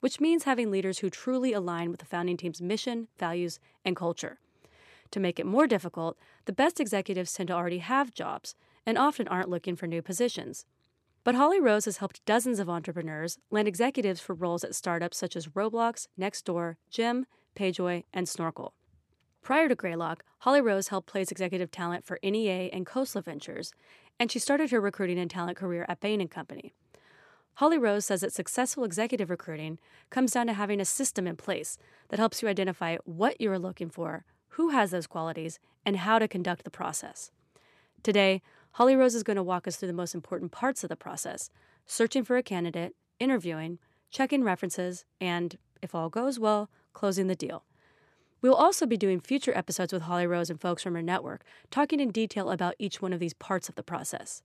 which means having leaders who truly align with the founding team's mission values and culture to make it more difficult the best executives tend to already have jobs and often aren't looking for new positions but holly rose has helped dozens of entrepreneurs land executives for roles at startups such as roblox nextdoor gym Payjoy, and snorkel prior to greylock holly rose helped place executive talent for nea and Coastal ventures and she started her recruiting and talent career at bain and company Holly Rose says that successful executive recruiting comes down to having a system in place that helps you identify what you are looking for, who has those qualities, and how to conduct the process. Today, Holly Rose is going to walk us through the most important parts of the process searching for a candidate, interviewing, checking references, and if all goes well, closing the deal. We will also be doing future episodes with Holly Rose and folks from her network, talking in detail about each one of these parts of the process.